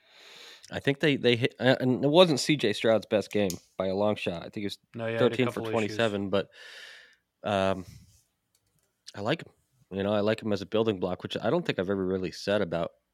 i think they they hit and it wasn't cj stroud's best game by a long shot i think it it's no, 13 for 27 issues. but um i like him you know i like him as a building block which i don't think i've ever really said about